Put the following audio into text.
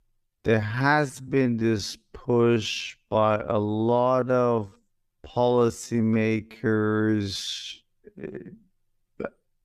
There has been this push by a lot of policymakers